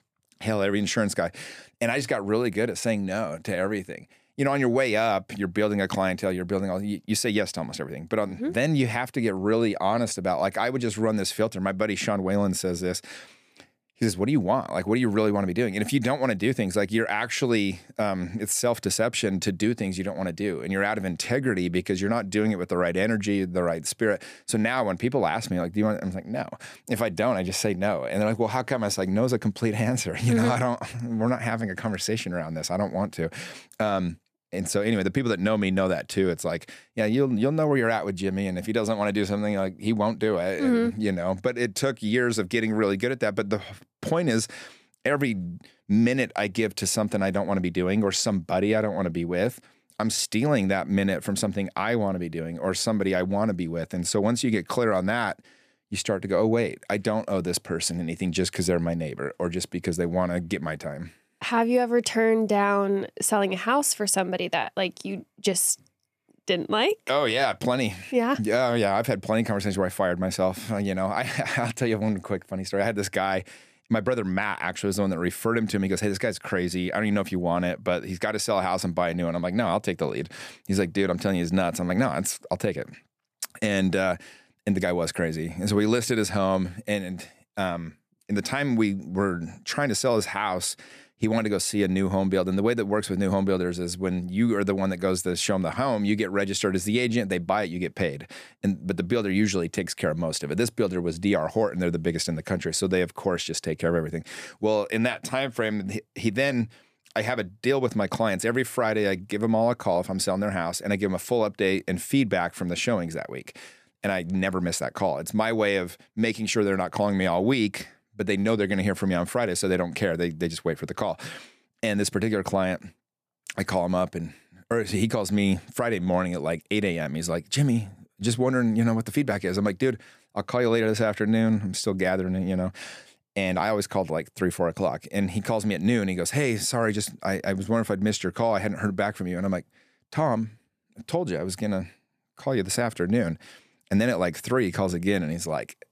Hell, every insurance guy. And I just got really good at saying no to everything. You know, on your way up, you're building a clientele, you're building all, you, you say yes to almost everything. But on, mm-hmm. then you have to get really honest about, like, I would just run this filter. My buddy Sean Whalen says this is what do you want like what do you really want to be doing and if you don't want to do things like you're actually um, it's self-deception to do things you don't want to do and you're out of integrity because you're not doing it with the right energy the right spirit so now when people ask me like do you want i'm like no if i don't i just say no and they're like well how come i'm like no is a complete answer you know mm-hmm. i don't we're not having a conversation around this i don't want to um, and so, anyway, the people that know me know that too. It's like, yeah, you'll you'll know where you're at with Jimmy, and if he doesn't want to do something, like he won't do it, mm-hmm. and, you know. But it took years of getting really good at that. But the point is, every minute I give to something I don't want to be doing or somebody I don't want to be with, I'm stealing that minute from something I want to be doing or somebody I want to be with. And so, once you get clear on that, you start to go, oh wait, I don't owe this person anything just because they're my neighbor or just because they want to get my time. Have you ever turned down selling a house for somebody that like you just didn't like? Oh yeah. Plenty. Yeah. Yeah. Oh, yeah. I've had plenty of conversations where I fired myself. Uh, you know, I, I'll tell you one quick, funny story. I had this guy, my brother, Matt, actually was the one that referred him to me. He goes, Hey, this guy's crazy. I don't even know if you want it, but he's got to sell a house and buy a new one. I'm like, no, I'll take the lead. He's like, dude, I'm telling you, he's nuts. I'm like, no, I'll take it. And, uh, and the guy was crazy. And so we listed his home and, um, in the time we were trying to sell his house, he wanted to go see a new home build. And the way that works with new home builders is when you are the one that goes to show them the home, you get registered as the agent. They buy it, you get paid. And but the builder usually takes care of most of it. This builder was DR Horton. They're the biggest in the country. So they, of course, just take care of everything. Well, in that time frame, he, he then I have a deal with my clients. Every Friday, I give them all a call if I'm selling their house and I give them a full update and feedback from the showings that week. And I never miss that call. It's my way of making sure they're not calling me all week but they know they're going to hear from me on Friday, so they don't care. They, they just wait for the call. And this particular client, I call him up and, or he calls me Friday morning at like 8 AM. He's like, Jimmy, just wondering, you know, what the feedback is. I'm like, dude, I'll call you later this afternoon. I'm still gathering, it, you know? And I always called like three, four o'clock and he calls me at noon. He goes, Hey, sorry. Just, I, I was wondering if I'd missed your call. I hadn't heard back from you. And I'm like, Tom, I told you I was going to call you this afternoon. And then at like three, he calls again and he's like,